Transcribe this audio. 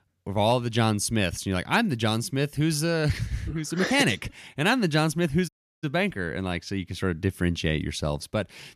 Of all the John Smiths, and you're like I'm the John Smith who's a who's a mechanic, and I'm the John Smith who's a banker, and like so you can sort of differentiate yourselves. But